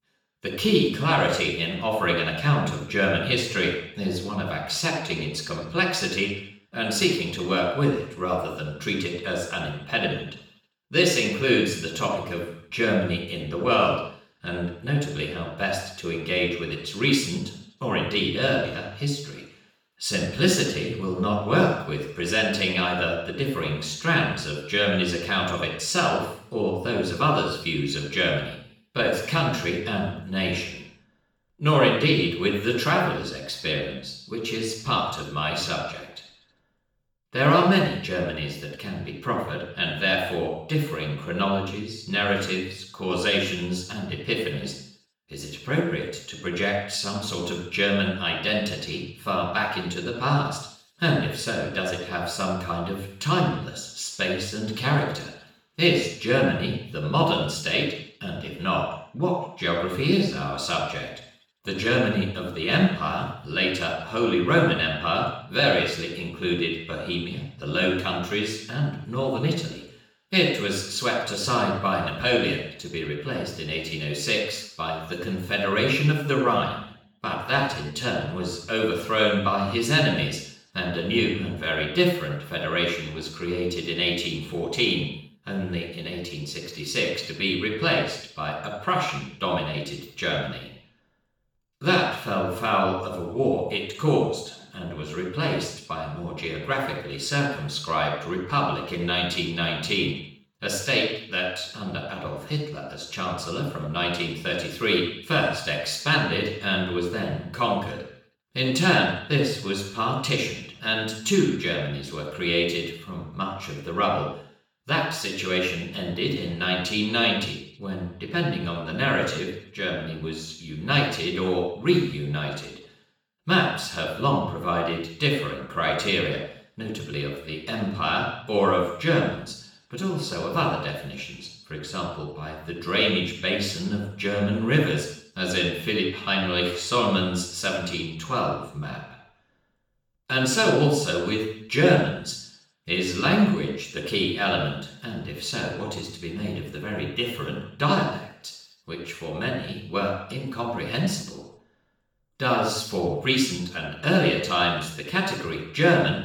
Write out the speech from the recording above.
The key clarity in offering an account of German history is one of accepting its complexity and seeking to work with it rather than treat it as an impediment. This includes the topic of Germany in the world, and notably how best to engage with its recent, or indeed earlier, history. Simplicity will not work with presenting either the differing strands of Germany's account of itself or those of others' views of Germany, both country and nation, nor indeed with the traveller's experience, which is part of my subject. There are many Germanys that can be proffered, and therefore differing chronologies, narratives, causations, and epiphanies. Is it appropriate to project some sort of German identity far back into the past? And if so, does it have some kind of timeless space and character? Is Germany the modern state? And if not, what geography is our subject? The Germany of the Empire, later Holy Roman Empire, variously included Bohemia, the Low Countries, and Northern Italy. It was swept aside by Napoleon, to be replaced in eighteen o six by the Confederation of the Rhine; but that in turn was overthrown by his enemies, and a new and very different federation was created in eighteen fourteen, only in eighteen sixty six to be replaced by a Prussian dominated Germany. That fell foul of a war it caused, and was replaced by a more geographically circumscribed republic in 1919, a state that, under Adolf Hitler as Chancellor from 1933, first expanded and was then conquered. In turn, this was partitioned, and two Germanys were created from much of the rubble. That situation ended in 1990, when, depending on the narrative, Germany was united or reunited. Maps have long provided differing criteria, notably of the empire or of Germans, but also of other definitions, for example by the drainage basin of German rivers, as in Philipp Heinrich Solmann's 1712 map. And so also with Germans. Is language the key element? And if so, what is to be made of the very different dialects? Which for many were incomprehensible. Does, for recent and earlier times, the category German